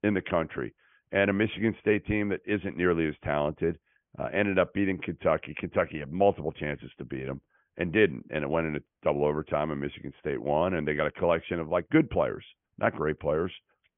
in the country. And a Michigan State team that isn't nearly as talented uh, ended up beating Kentucky. Kentucky had multiple chances to beat them and didn't. And it went into double overtime, and Michigan State won. And they got a collection of like good players, not great players.